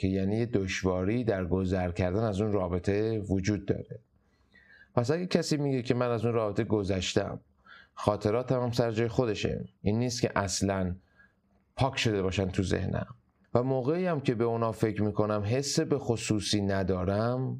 یعنی دشواری در گذر کردن از اون رابطه وجود داره پس اگه کسی میگه که من از اون رابطه گذشتم خاطرات هم, هم سر جای خودشه این نیست که اصلا پاک شده باشن تو ذهنم و موقعی هم که به اونا فکر میکنم حس به خصوصی ندارم